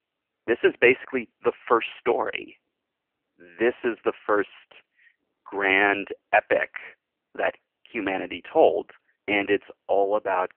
this is basically the first story this is the first grand epic that humanity told and it's all about